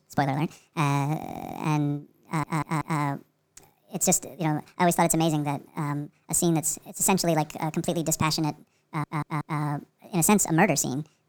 spoiler alert, uh, and uh, it's just, you know, I always thought it's amazing that um, a scene that's, it's essentially like a completely dispassionate, uh, in a sense, a murder scene,